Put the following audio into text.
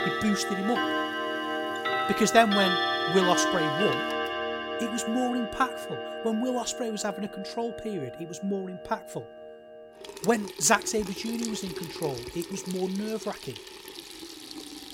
He boosted him up. Because then when Will Osprey won, it was more impactful. When Will Osprey was having a control period, it was more impactful. When Zack Sabre Jr. was in control, it was more